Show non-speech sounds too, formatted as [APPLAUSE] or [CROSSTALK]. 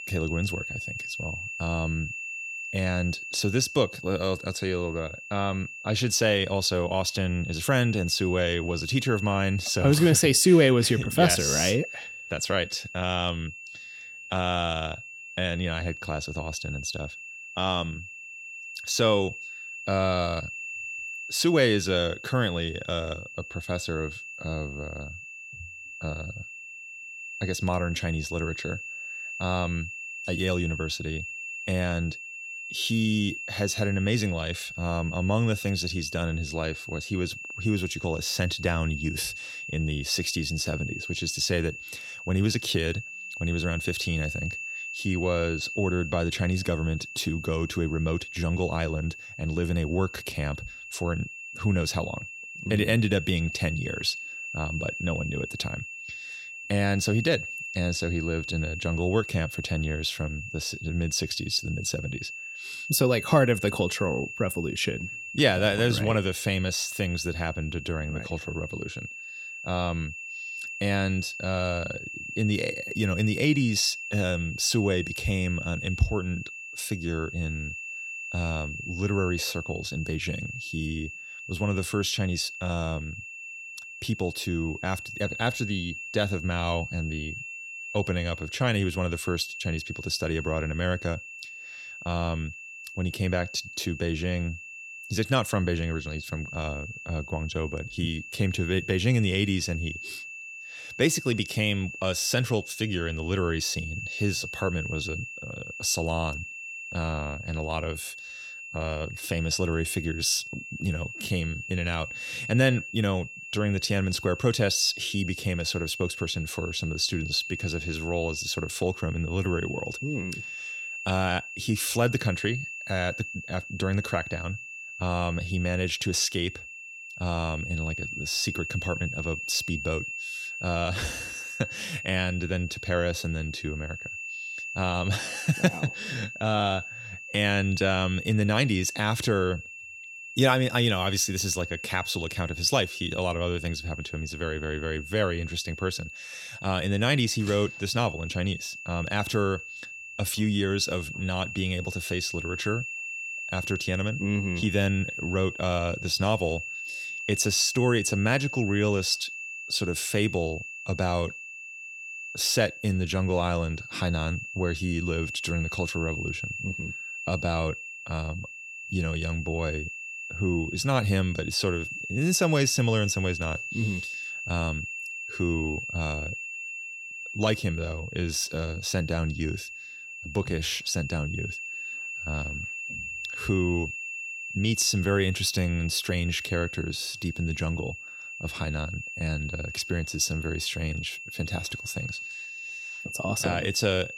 K. Le Guin's work, I think, as well. Um, and so, this book, I'll, I'll tell you a little bit. Um, I should say also, Austin is a friend, and Sue Wei was a teacher of mine. So, I was going to say [LAUGHS] Sue Wei was your professor, [LAUGHS] yes, right? That's right. Um, uh, and, you know, I had class with Austin and stuff. Um, so, uh, Sue is a, currently a, a professor of, of uh, uh, I guess, modern Chinese literature um, at Yale University. And he has had an amazing life. Um, among the things that he's done in his life was he was he was what you call a sent down youth in the 60s and 70s, which is to say that when he was a kid, when he was around 15, I think, he was ordered by the Chinese government to go to a remote jungle island and live in a work camp for an who knows how long. Mm-hmm. And it ended up being 10 years, um, but no one knew at the time. And so he did. And so he lived in a jungle work camp for 10 years from the mid 60s to the mid 70s. So, like, heart of the Cultural Revolution. Yeah, that, that, way, that is right? one of the famous things that happened during the right. Cultural Revolution. Um, and uh, in the, you know, in the 80s, um, Sui became an important figure in um, literary circles in Beijing. He was one of the first Chinese um, people to, after, after the death of Mao and the opening up of China, he was one of the first Chinese people to study abroad in America. Um, when he came back to, to Beijing, he's like not from Beijing originally, he's from uh, uh, Guangzhou, but he came to Beijing in the 80s and he... Basically, became a central figure in the literary scene. His apartment was a, a salon, uh, and a lot of uh, famous literary figures, you know, came in and out. And then, you know, during the Tiananmen Square protests, he became a sort of spokesperson for some of the students because of his role as a sort of fulcrum in the literary world. Hmm. Uh, he fled the country at the, at, during the crackdown. Um, he managed to escape. Um, in like a, a secret compartment of a speedboat, uh, [LAUGHS] and then to Paris, and then to America, um, [LAUGHS] wow. uh, and um, in the '90s, after, yeah, I mean, I, you know, obviously this is like a capsule account of his life. He a lot of other things have happened to him. He's a very, very, very, very interesting person. Uh, in the '90s, he wrote this novel in Chinese. Um, after a few years of not being able to face literature after Tiananmen, mm-hmm. he then wrote uh, this novel. It's a story, it's a magical realist sort of fable about set in the jungle island, Hainan, where he lived during the Cultural Revolution. Mm-hmm. About, um, you know, a young boy who is not him, but is sort of in some ways similar, in some ways not. Mm-hmm. Um, who, uh, like him though, is a uh, sent down youth, bookish sent down youth, um, who. Meets some very interesting and strange characters deep in the jungle of Hainan, and uh, experiences some very strange, fantastical things. That's awesome. Uh, it's a